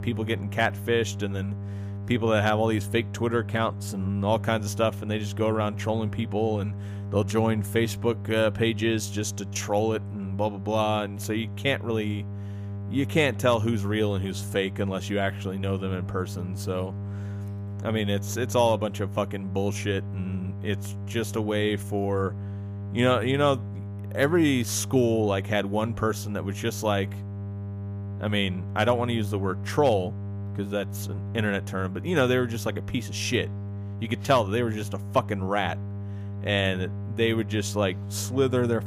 people getting catfished and then people that have all these fake twitter accounts and all kinds of stuff and they just go around trolling people and they'll join facebook uh, pages just to troll it and blah blah blah and so you can't really you can't tell who's real and who's fake unless you actually know them in person so I mean, it's it's all a bunch of fucking bullshit, and it's just a way for, you know, you know, every school like had one person that was just like, I mean, I don't want to use the word troll because that's an internet term, but you know, they were just like a piece of shit. You could tell that they were just a fucking rat, and they would just like slither their